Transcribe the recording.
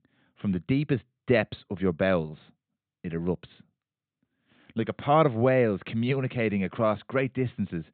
from the deepest depths of your bowels, it erupts? Like a pod of whales communicating across great distances,